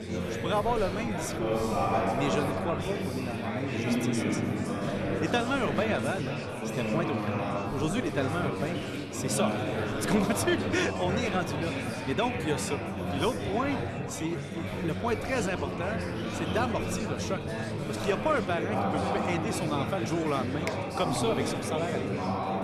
Je pourrais avoir le même discours, mais je ne crois pas qu'on est dans la même justice sociale. Mm. L'étalement urbain avant, là, c'était point au train. Aujourd'hui, l'étalement urbain, c'est sorel. Tu comprends-tu? On mm. est rendu là. Mais donc, il y a ça. Puis l'autre point, c'est le point très important, c'est d'amortir le choc. Parce qu'il n'y a pas un parent qui peut aider son enfant du jour au lendemain, comme ça, avec son salaire annuel.